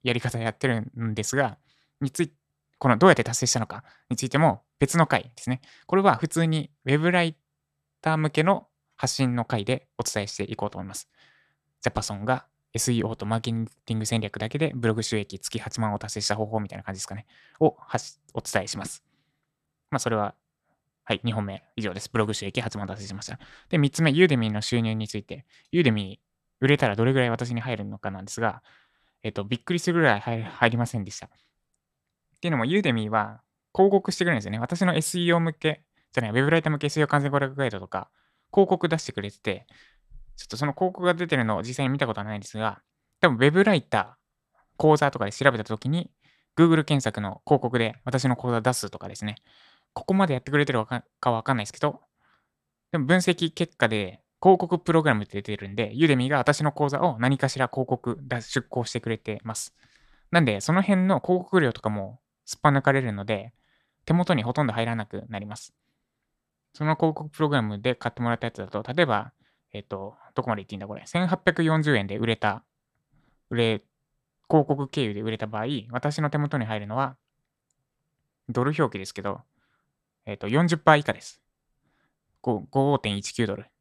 やり方でやってるんですがについ、このどうやって達成したのかについても別の回ですね。これは普通に Web ライター向けの発信の回でお伝えしていこうと思います。ジャパソンが。SEO とマーケティング戦略だけでブログ収益月8万を達成した方法みたいな感じですかねをはしお伝えします。まあ、それは、はい、2本目以上です。ブログ収益8万を達成しました。で、3つ目、ユーデミーの収入について。ユーデミー、売れたらどれぐらい私に入るのかなんですが、えっ、ー、と、びっくりするぐらい入り,入りませんでした。っていうのも、ユーデミーは広告してくれるんですよね。私の SEO 向け、じゃないウェブライター向け SEO 完全コ略クガイドとか、広告出してくれてて、ちょっとその広告が出てるのを実際に見たことはないですが、多分ウェブライター、講座とかで調べたときに Google 検索の広告で私の講座出すとかですね、ここまでやってくれてるかわかんないですけど、でも分析結果で広告プログラムって出てるんで、ユデミが私の講座を何かしら広告出す、出向してくれてます。なんで、その辺の広告料とかもすっぱ抜かれるので、手元にほとんど入らなくなります。その広告プログラムで買ってもらったやつだと、例えば、えっ、ー、と、どこまで行っていいんだこれ。1840円で売れた、売れ、広告経由で売れた場合、私の手元に入るのは、ドル表記ですけど、えっ、ー、と、40%以下です。55.19ドル